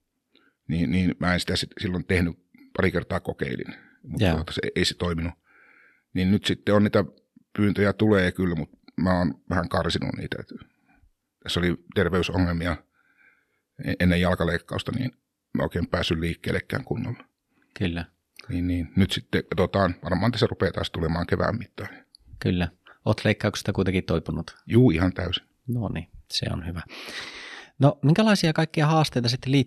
niin, niin mä en sitä sit silloin tehnyt pari kertaa kokeilin, mutta se ei se toiminut. Niin nyt sitten on niitä pyyntöjä, tulee kyllä, mutta mä oon vähän karsinut niitä. tässä oli terveysongelmia ennen jalkaleikkausta, niin mä oikein päässyt liikkeellekään kunnolla. Kyllä. Niin, niin, Nyt sitten varmaan se rupeaa taas tulemaan kevään mittaan. Kyllä, olet leikkauksesta kuitenkin toipunut. Juu, ihan täysin. No niin, se on hyvä. No, minkälaisia kaikkia haasteita sitten